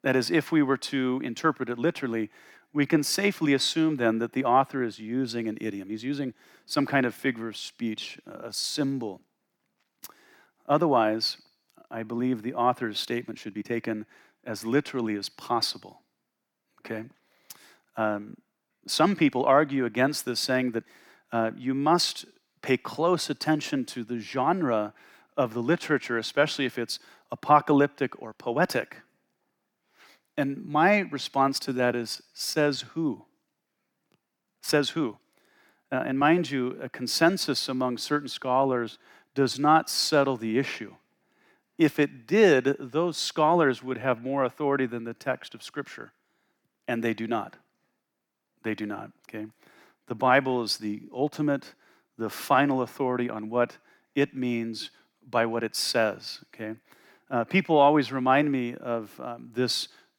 That is, if we were to interpret it literally, we can safely assume then that the author is using an idiom. He's using some kind of figure of speech, a symbol. Otherwise, I believe the author's statement should be taken as literally as possible. Okay? Um, some people argue against this, saying that uh, you must pay close attention to the genre of the literature, especially if it's apocalyptic or poetic and my response to that is says who says who uh, and mind you a consensus among certain scholars does not settle the issue if it did those scholars would have more authority than the text of scripture and they do not they do not okay the bible is the ultimate the final authority on what it means by what it says okay uh, people always remind me of um, this